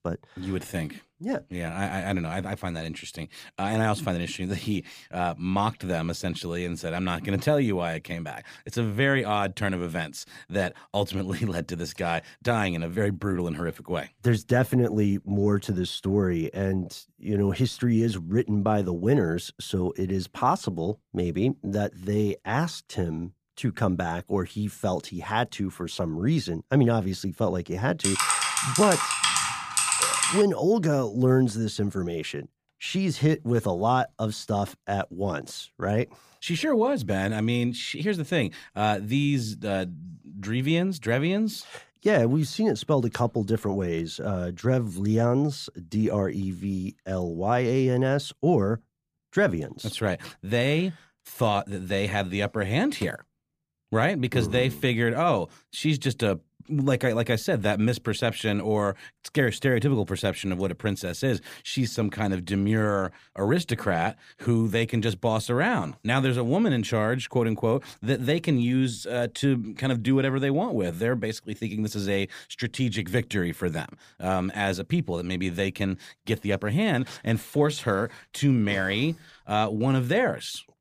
but you would think yeah yeah. I, I, I don't know I, I find that interesting uh, and I also find it interesting that he uh, mocked them essentially and said I'm not going to tell you why I came back it's a very odd turn of events that ultimately led to this guy dying in a very brutal and horrific way there's definitely more to this story and you know history is written by the winners so it is possible maybe that they asked him him to come back, or he felt he had to for some reason. I mean, obviously, he felt like he had to. But when Olga learns this information, she's hit with a lot of stuff at once. Right? She sure was, Ben. I mean, she, here's the thing: uh, these uh, Drevians, Drevians. Yeah, we've seen it spelled a couple different ways: uh, Drevlians, D R E V L Y A N S, or Drevians. That's right. They. Thought that they had the upper hand here, right? Because mm-hmm. they figured, oh, she's just a like I like I said, that misperception or scary stereotypical perception of what a princess is—she's some kind of demure aristocrat who they can just boss around. Now there's a woman in charge, quote unquote, that they can use uh, to kind of do whatever they want with. They're basically thinking this is a strategic victory for them um, as a people that maybe they can get the upper hand and force her to marry uh, one of theirs,